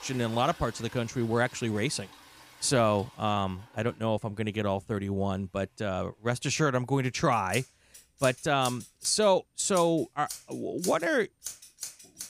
And in a lot of parts of the country, we're actually racing. So um, I don't know if I'm going to get all 31, but uh, rest assured, I'm going to try. But um, so, so are, what are